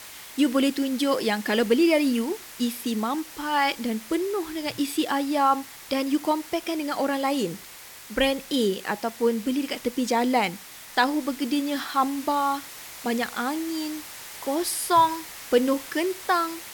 you boleh tunjuk yang kalau beli dari you isi mampat dan penuh dengan isi ayam dan you comparekan dengan orang lain brand E ataupun beli dekat tepi jalan tahu begedinya hamba banyak angin kosong penuh kentang